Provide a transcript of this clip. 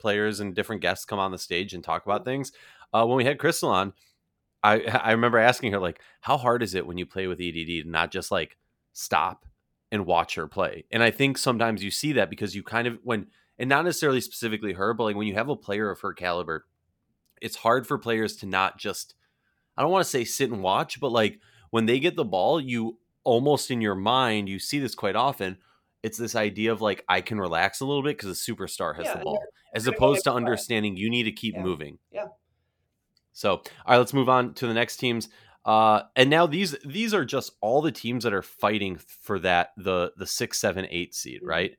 and different guests come on the stage and talk about things. Uh, when we had Crystal on, I I remember asking her, like, how hard is it when you play with EDD to not just like stop and watch her play? And I think sometimes you see that because you kind of when, and not necessarily specifically her, but like when you have a player of her caliber. It's hard for players to not just I don't want to say sit and watch, but like when they get the ball, you almost in your mind, you see this quite often. It's this idea of like I can relax a little bit because a superstar has yeah, the ball. Yeah. As opposed good. to understanding you need to keep yeah. moving. Yeah. So all right, let's move on to the next teams. Uh, and now these these are just all the teams that are fighting for that, the the six, seven, eight seed, right?